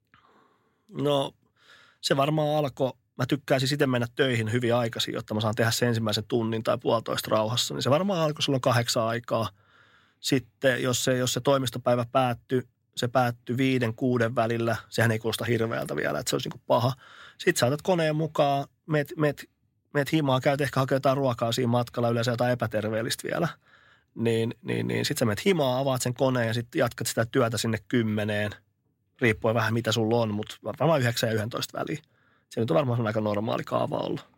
No se varmaan alkoi, mä tykkäisin sitten mennä töihin hyvin aikaisin, jotta mä saan tehdä sen ensimmäisen tunnin tai puolitoista rauhassa. Niin se varmaan alkoi silloin kahdeksan aikaa. Sitten jos se, jos se toimistopäivä päättyi, se päättyi viiden, kuuden välillä. Sehän ei kuulosta hirveältä vielä, että se olisi niinku paha. Sitten saatat koneen mukaan, meet, meet, menet himaa, käyt ehkä hakea ruokaa siinä matkalla, yleensä jotain epäterveellistä vielä. Niin, niin, niin sit sä menet himaa, avaat sen koneen ja sit jatkat sitä työtä sinne kymmeneen, riippuen vähän mitä sulla on, mutta varmaan 9 ja 11 väliin. Se on on varmaan aika normaali kaava ollut.